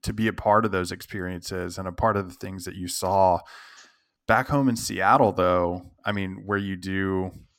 to be a part of those experiences and a part of the things that you saw back home in seattle though i mean where you do